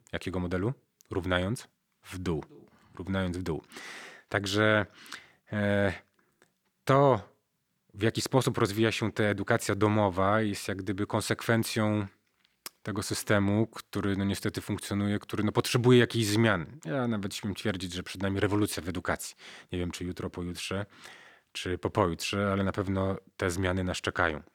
jakiego modelu? Równając? W dół. Równając w dół. Także e, to, w jaki sposób rozwija się ta edukacja domowa, jest jak gdyby konsekwencją. Tego systemu, który no niestety funkcjonuje, który no potrzebuje jakichś zmian. Ja nawet śmiem twierdzić, że przed nami rewolucja w edukacji. Nie wiem, czy jutro pojutrze, czy po popojutrze, ale na pewno te zmiany nas czekają